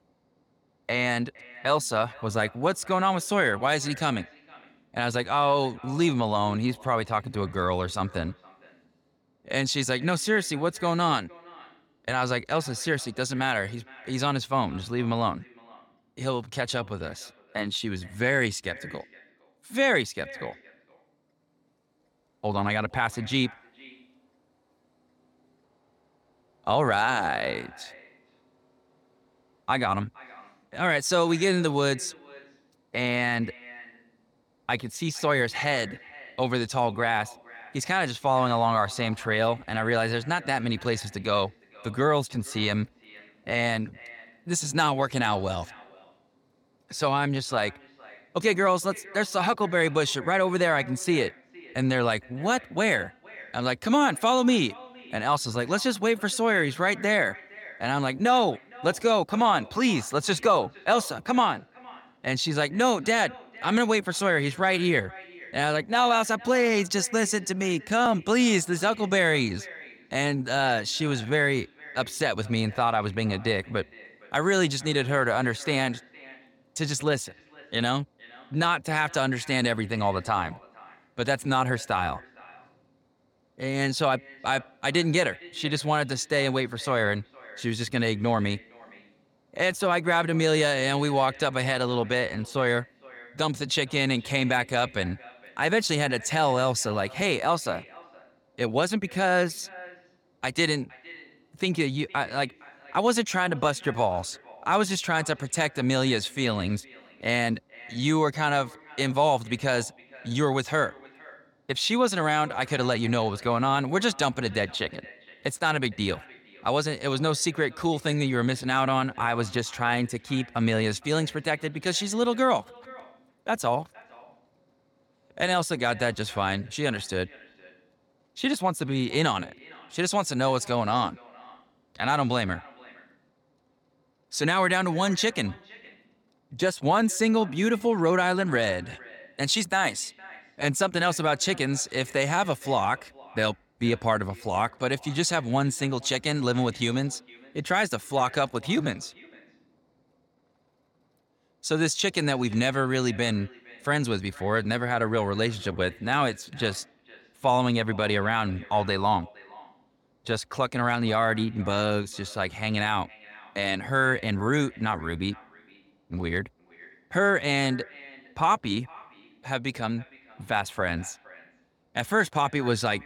and Elsa was like, what's going on with Sawyer? Why isn't he coming? And I was like, oh, leave him alone. He's probably talking to a girl or something. And she's like, no, seriously, what's going on? And I was like, Elsa, seriously, it doesn't matter. He's he's on his phone. Just leave him alone. He'll catch up with us. And she was very skeptical. Very skeptical. Hold on, I gotta pass a Jeep. Alright. I got him. Alright, so we get in the woods, and I could see Sawyer's head over the tall grass. He's kind of just following along our same trail and I realize there's not that many places to go. The girls can see him. And this is not working out well. So I'm just like, okay, girls, let's there's the Huckleberry bush right over there. I can see it. And they're like, what? Where? I'm like, come on, follow me. And Elsa's like, let's just wait for Sawyer. He's right there. And I'm like, no, let's go. Come on. Please. Let's just go. Elsa, come on. And she's like, no, Dad, I'm gonna wait for Sawyer. He's right here. And I was like, "No, Elsa, please, just listen to me. Come, please, the Zuckleberries And uh, she was very upset with me and thought I was being a dick. But I really just needed her to understand, to just listen, you know, not to have to understand everything all the time. But that's not her style. And so I, I, I didn't get her. She just wanted to stay and wait for Sawyer, and she was just going to ignore me. And so I grabbed Amelia, and we walked up ahead a little bit. And Sawyer dumped the chicken and came back up and. I eventually had to tell Elsa, like, hey, Elsa, it wasn't because I didn't think of you, I, like, I wasn't trying to bust your balls. I was just trying to protect Amelia's feelings. And you were kind of involved because you're with her. If she wasn't around, I could have let you know what was going on. We're just dumping a dead chicken. It's not a big deal. I wasn't, it was no secret cool thing that you were missing out on. I was just trying to keep Amelia's feelings protected because she's a little girl. That's all. And Elsa got that just fine. She understood. She just wants to be in on it. She just wants to know what's going on. And I don't blame her. So now we're down to one chicken. Just one single beautiful Rhode Island red. And she's nice. And something else about chickens if they have a flock, they'll be a part of a flock. But if you just have one single chicken living with humans, it tries to flock up with humans. So this chicken that we've never really been friends was before never had a real relationship with now it's just following everybody around all day long just clucking around the yard eating bugs just like hanging out and her and root Ru- not ruby weird her and poppy have become fast friends at first poppy was like